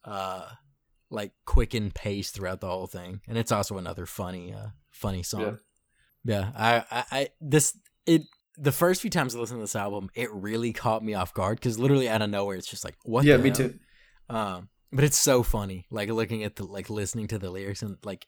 uh like quickened pace throughout the whole thing and it's also another funny uh funny song yeah. yeah i i this it the first few times i listened to this album it really caught me off guard because literally out of nowhere it's just like what yeah the me hell? too um but it's so funny like looking at the like listening to the lyrics and like